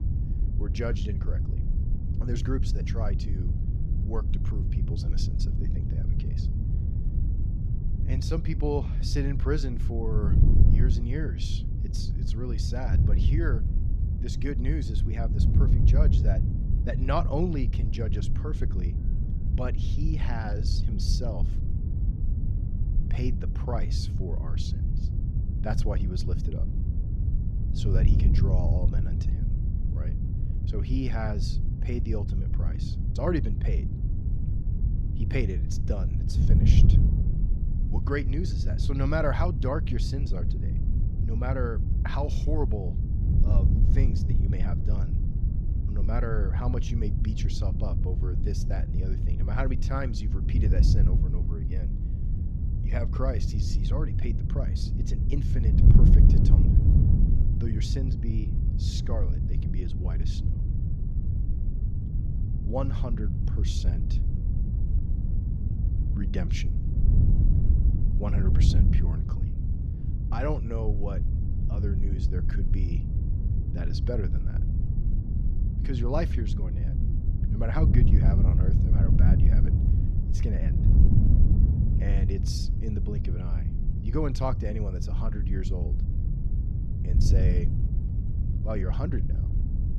were judged incorrectly. And there's groups that try to work to prove people's innocence if they think they have a case. And some people sit in prison for years and years. It's it's really sad, but here this good news is we have this perfect judge that that not only can judge us perfectly, but he has himself paid the price for our sins. That's why he was lifted up so that he could draw all men unto him, right? So, he has paid the ultimate price. It's already been paid. He paid it. It's done. It's finished. What great news is that? So, no matter how dark your sins are today, no matter how horrible of things that you may have done, no matter how much you may beat yourself up over this, that, and the other thing, no matter how many times you've repeated that sin over and over again, you have Christ. He's, he's already paid the price. It's an infinite, perfect atonement. Though your sins be Scarlet, they can be as white as snow. 100% redemption. 100% pure and clean. I don't know what other news there could be that is better than that. Because your life here is going to end. No matter how good you have it on earth, no matter how bad you have it, it's going to end. And it's in the blink of an eye. You go and talk to anyone that's 100 years old and say, well, wow, you're 100 now.